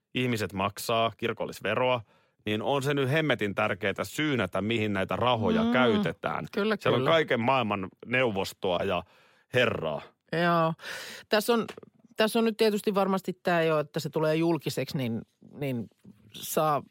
ihmiset maksaa kirkollisveroa, niin on se nyt hemmetin tärkeätä syynätä, mihin näitä rahoja mm, käytetään. Kyllä, Siellä on kyllä. kaiken maailman neuvostoa ja herraa. Joo, tässä on, tässä on nyt tietysti varmasti tämä jo, että se tulee julkiseksi, niin, niin saa,